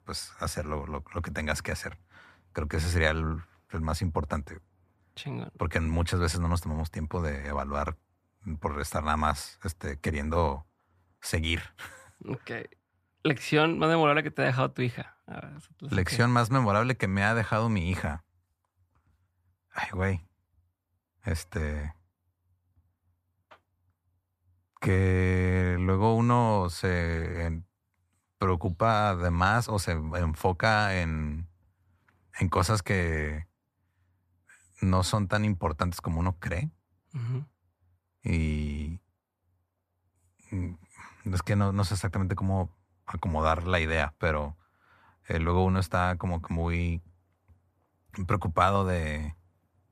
pues hacerlo lo, lo que tengas que hacer. Creo que ese sería el, el más importante. Porque muchas veces no nos tomamos tiempo de evaluar por estar nada más este, queriendo seguir. Okay. Lección más memorable que te ha dejado tu hija. Ver, entonces, Lección okay. más memorable que me ha dejado mi hija. Ay, güey. Este. Que luego uno se preocupa de más o se enfoca en, en cosas que no son tan importantes como uno cree uh-huh. y es que no, no sé exactamente cómo acomodar la idea pero eh, luego uno está como que muy preocupado de